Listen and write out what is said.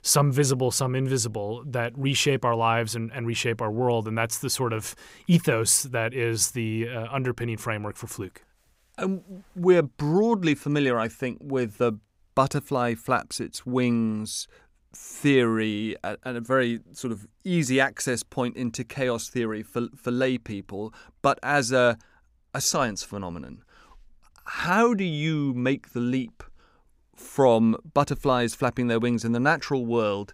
some visible, some invisible, that reshape our lives and, and reshape our world. and that's the sort of ethos that is the uh, underpinning framework for fluke. and um, we're broadly familiar, i think, with the butterfly flaps its wings theory and a very sort of easy access point into chaos theory for, for lay people. but as a, a science phenomenon how do you make the leap from butterflies flapping their wings in the natural world